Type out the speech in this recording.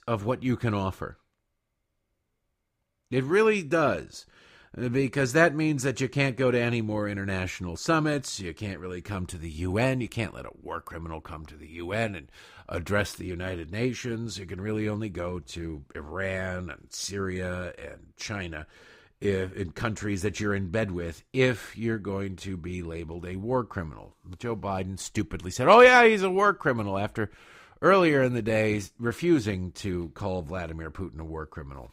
of what you can offer. It really does because that means that you can't go to any more international summits, you can't really come to the u n You can't let a war criminal come to the u n and address the United Nations, you can really only go to Iran and Syria and China. If, in countries that you're in bed with, if you're going to be labeled a war criminal, Joe Biden stupidly said, Oh, yeah, he's a war criminal. After earlier in the day refusing to call Vladimir Putin a war criminal,